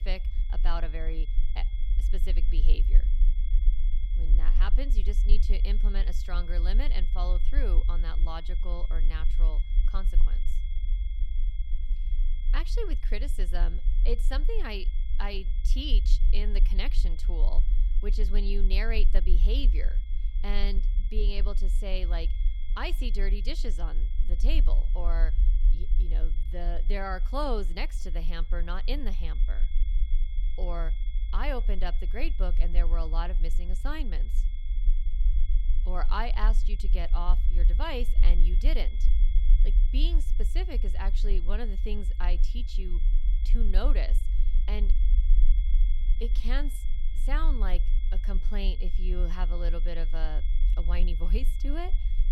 about a very specific behavior when that happens you just need to implement a stronger limit and follow through on that logical or natural consequence actually with criticism it's something I, I teach in the connection tool which is when you narrate the behavior and being able to say like i see dirty dishes on the table or you, you know the there are clothes next to the hamper not in the hamper or I opened up the grade book and there were a lot of missing assignments. Or I asked you to get off your device and you didn't. Like being specific is actually one of the things I teach you to notice. And it can s- sound like a complaint if you have a little bit of a, a whiny voice to it.